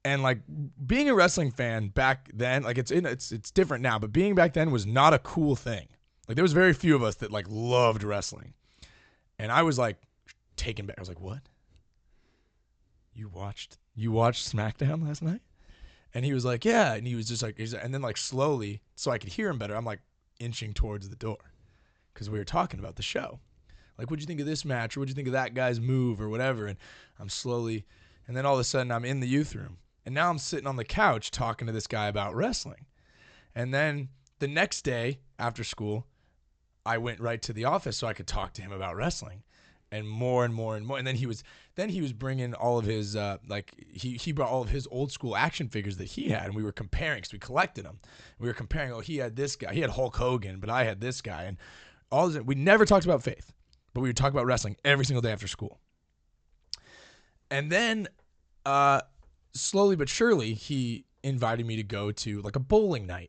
and like being a wrestling fan back then like it's in, it's it's different now but being back then was not a cool thing like there was very few of us that like loved wrestling and i was like taken back i was like what you watched you watched smackdown last night and he was like yeah and he was just like and then like slowly so i could hear him better i'm like inching towards the door cuz we were talking about the show like, what'd you think of this match? Or what'd you think of that guy's move or whatever? And I'm slowly, and then all of a sudden I'm in the youth room and now I'm sitting on the couch talking to this guy about wrestling. And then the next day after school, I went right to the office so I could talk to him about wrestling and more and more and more. And then he was, then he was bringing all of his, uh, like he, he brought all of his old school action figures that he had. And we were comparing, cause we collected them. We were comparing, oh, he had this guy, he had Hulk Hogan, but I had this guy and all of a sudden we never talked about faith but we would talk about wrestling every single day after school. And then, uh, slowly but surely he invited me to go to like a bowling